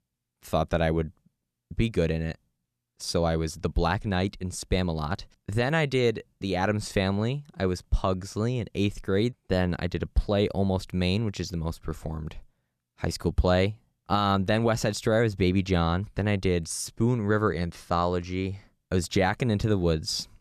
thought that I would be good in it. So I was the Black Knight in Spamalot. Then I did The Addams Family. I was Pugsley in eighth grade. Then I did a play, Almost Maine, which is the most performed high school play. Um, then West Side Story, I was Baby John. Then I did Spoon River Anthology. I was jacking Into the Woods.